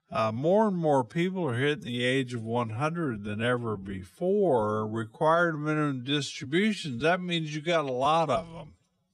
uh, more and more people are hitting the age of 100 than ever before required minimum distributions that means you got a lot of them